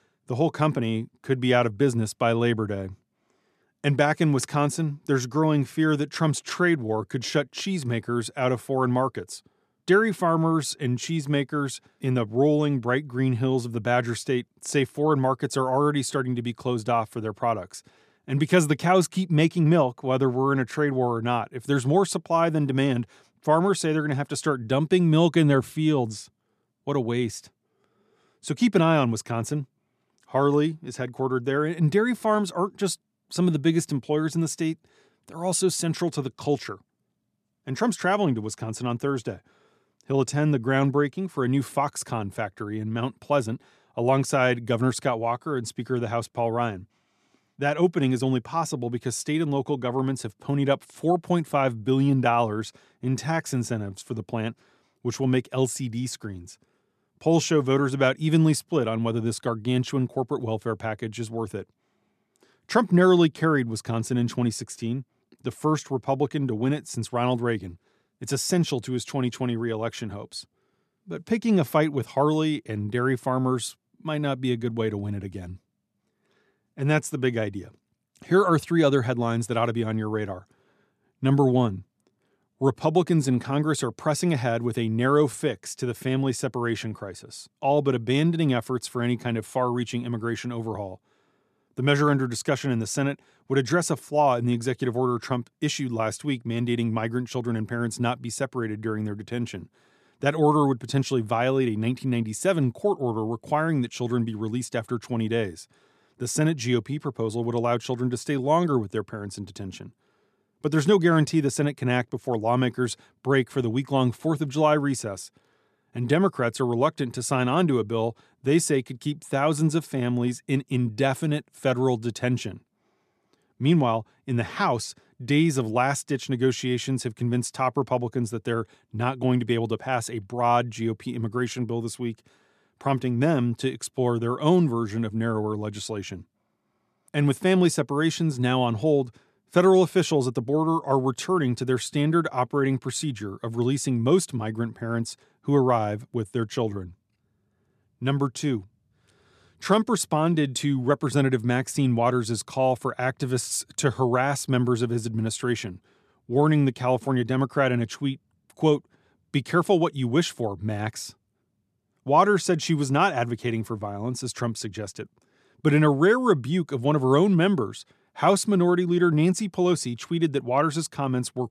The whole company could be out of business by Labor Day. And back in Wisconsin, there's growing fear that Trump's trade war could shut cheesemakers out of foreign markets. Dairy farmers and cheesemakers in the rolling, bright green hills of the Badger State say foreign markets are already starting to be closed off for their products. And because the cows keep making milk, whether we're in a trade war or not, if there's more supply than demand, farmers say they're going to have to start dumping milk in their fields. What a waste. So keep an eye on Wisconsin. Harley is headquartered there, and dairy farms aren't just some of the biggest employers in the state, they're also central to the culture. And Trump's traveling to Wisconsin on Thursday. He'll attend the groundbreaking for a new Foxconn factory in Mount Pleasant alongside Governor Scott Walker and Speaker of the House Paul Ryan. That opening is only possible because state and local governments have ponied up $4.5 billion in tax incentives for the plant, which will make LCD screens. Polls show voters about evenly split on whether this gargantuan corporate welfare package is worth it trump narrowly carried wisconsin in 2016 the first republican to win it since ronald reagan it's essential to his 2020 reelection hopes but picking a fight with harley and dairy farmers might not be a good way to win it again and that's the big idea here are three other headlines that ought to be on your radar number one republicans in congress are pressing ahead with a narrow fix to the family separation crisis all but abandoning efforts for any kind of far reaching immigration overhaul the measure under discussion in the Senate would address a flaw in the executive order Trump issued last week mandating migrant children and parents not be separated during their detention. That order would potentially violate a 1997 court order requiring that children be released after 20 days. The Senate GOP proposal would allow children to stay longer with their parents in detention. But there's no guarantee the Senate can act before lawmakers break for the week long Fourth of July recess. And Democrats are reluctant to sign on to a bill they say could keep thousands of families in indefinite federal detention. Meanwhile, in the House, days of last ditch negotiations have convinced top Republicans that they're not going to be able to pass a broad GOP immigration bill this week, prompting them to explore their own version of narrower legislation. And with family separations now on hold, Federal officials at the border are returning to their standard operating procedure of releasing most migrant parents who arrive with their children. Number two Trump responded to Representative Maxine Waters' call for activists to harass members of his administration, warning the California Democrat in a tweet quote, Be careful what you wish for, Max. Waters said she was not advocating for violence, as Trump suggested, but in a rare rebuke of one of her own members, House Minority Leader Nancy Pelosi tweeted that Waters' comments were,